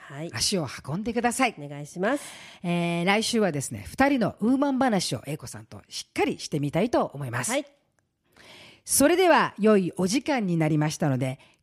足を運んでください、はい、お願いします、えー、来週はですね2人のウーマン話を英子さんととししっかりしてみたいと思い思ます、はい、それでは良いお時間になりましたので